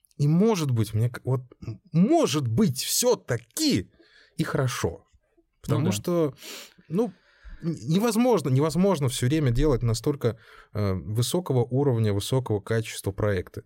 и может быть мне вот может быть все-таки и хорошо, потому ну, да. что ну Невозможно, невозможно все время делать настолько высокого уровня, высокого качества проекты.